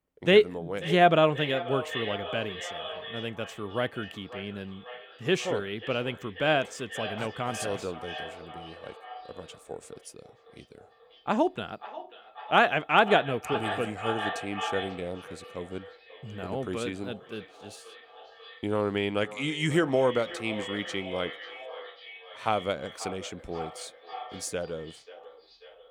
and they, give them a win. yeah but i don't think that works for like a betting standpoint i think that's for record keeping and History, sure. but I think for bets, it's like a no I, contest. I still don't think there's going to be like a bunch of forfeits though either. I hope not. I I've, I've got no clue. I mean, have but you heard of a team shutting down because of COVID? No preseason. It's it just. You know what I mean? Like you, you, hear more about teams reaching like high vaccination points instead of